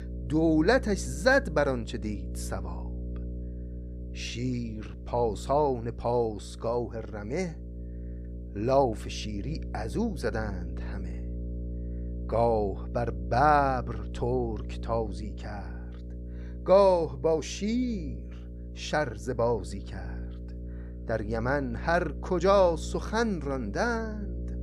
دولتش زد بر دید سواب شیر پاسان پاسگاه رمه لاف شیری از او زدند همه گاه بر ببر ترک تازی کرد گاه با شیر شرز بازی کرد در یمن هر کجا سخن راندند